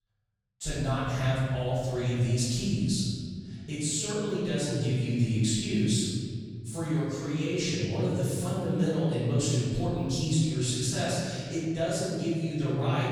To not have all three of these keys. It certainly doesn't give you the excuse for your creation. One of the fundamental and most important keys to your success, it doesn't give you the